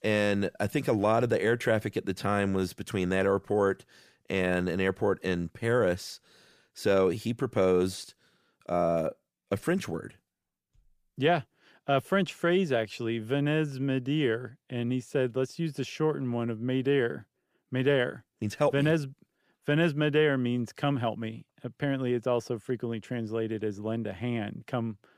And I think a lot of the air traffic at the time was between that airport and an airport in Paris. So he proposed uh, a French word. Yeah. A French phrase, actually, Venez Medir. And he said, let's use the shortened one of Madeir. It means help. Venez me. Fenez Medair means come help me. Apparently, it's also frequently translated as lend a hand, come